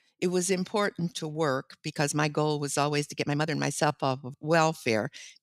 it was important to work because my goal was always to get my mother and myself off of welfare